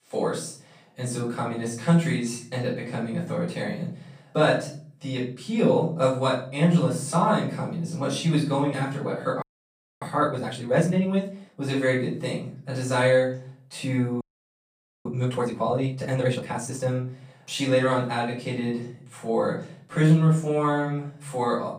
force. And so communist countries end up becoming authoritarian. But the appeal of what Angela saw in communism, what she was going after, what her heart was actually resonating with was a very good thing, a desire to move towards equality, to end the racial caste system. She later on advocated for prison reform, for